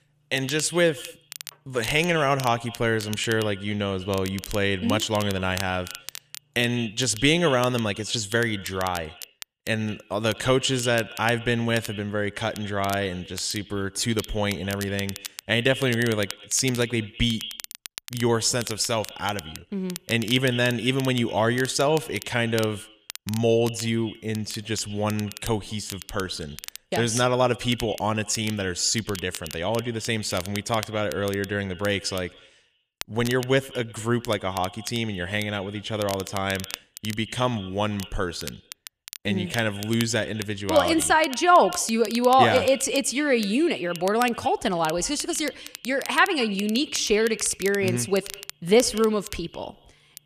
and just with the hanging around hockey players, I'm sure, like you know as well, you played mm-hmm. much longer than I have. And just being around them, like it's just very dry and all the coaches that i've been with have been very cut and dry and just super to the point and everything and i definitely agree with like it seems like they beat your sense of self out of you mm-hmm. and even then even when you are yourself it kind of molds you into just one cohesive person yes. there's not a lot of people on a team that are super different they all do the same stuff and we talked about it earlier during the breaks like when you're with a group like a hockey team and you're hanging out with each other all the time you become one person and you kind of lose that individuality well inside jokes you you all yeah. it's it's you're a unit you're a borderline cult in a lot of ways just because you're you're having a unique shared experience mm-hmm. with this room of people